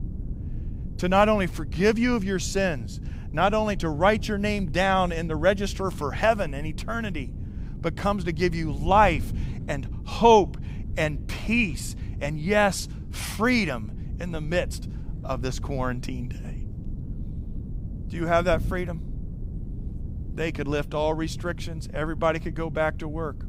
to not only forgive you of your sins, not only to write your name down in the register for heaven and eternity, but comes to give you life and hope and peace and yes, freedom in the midst of this quarantine day. Do you have that freedom? They could lift all restrictions, everybody could go back to work,